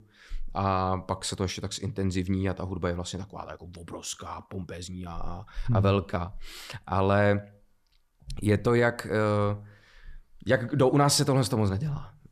a pak se to ještě tak zintenzivní a ta hudba je vlastně taková tak jako obrovská, pompézní a, a hmm. velká. Ale je to jak, jak... do, u nás se tohle z toho moc nedělá.